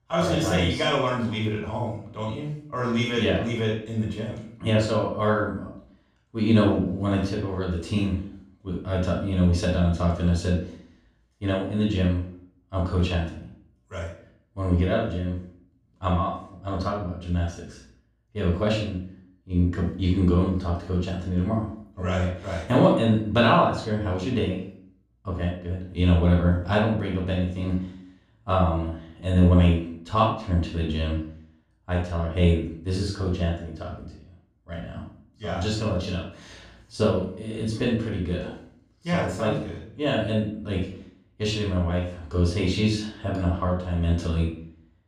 I was going to say, you got to learn to leave it at home, don't you? Or leave it, yeah. leave it in the gym. Yeah. So our, we, you know, when I took over the team, we, I, talk, you know, we sat down and talked, and I said, you know, in the gym, I'm Coach Anthony. Right. When we get out of the gym, I'm off. I don't talk about gymnastics. If you have a question, you can you can go and talk to Coach Anthony tomorrow. Right, right. And what and but I'll ask her, How was your day? Okay, good. You know, whatever. I don't bring up anything. Um, and then when I talk to her into the gym, I tell her, Hey, this is Coach Anthony talking to you right now. So yeah. I'm just gonna let you know. So it, it's been pretty good. Yeah, it like, sounds good. Yeah, and like yesterday my wife goes, Hey, she's having a hard time mentally.